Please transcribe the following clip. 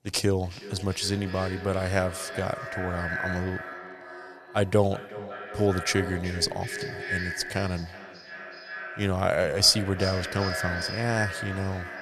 the kill as much as anybody, but I have gotten to where i'm i'm a little, i am i do not pull the trigger near as often and it's kind of you know I, I see where Dad was coming from I was like ah, you know,